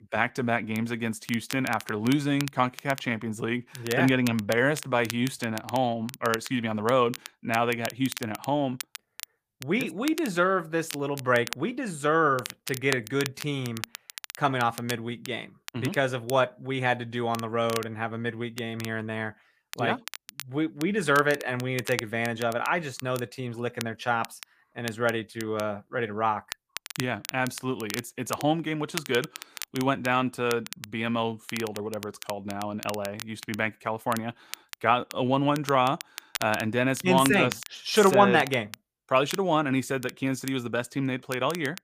Back-to-back games against Houston after losing Concacaf Champions League and yeah. getting embarrassed by Houston at home, or excuse me, on the road. Now they got Houston at home. We cause... we deserve this little break. We deserve to get a good team coming off a midweek game. Mm-hmm. Because of what we had to do on the road and have a midweek game here and there. Like yeah. we, we deserve it and we need to take advantage of it. I just know the team's licking their chops and is ready to uh ready to rock. Yeah, absolutely. It's it's a home game which is good. We went down to BMO field or whatever it's called now in LA. It used to be Bank of California. Got a 1-1 draw uh, and Dennis mongus should have won that game. Probably should have won and he said that Kansas City was the best team they'd played all year.